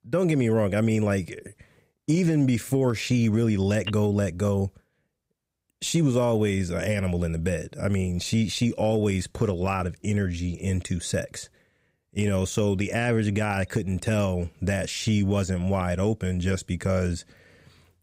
don't get me wrong. I mean like even before she really let go, let go, she was always an animal in the bed. I mean, she she always put a lot of energy into sex. You know, so the average guy couldn't tell that she wasn't wide open just because